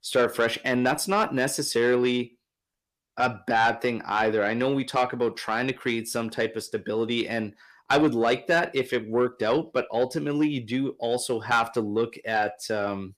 start fresh. And that's not necessarily a bad thing either i know we talk about trying to create some type of stability and i would like that if it worked out but ultimately you do also have to look at um,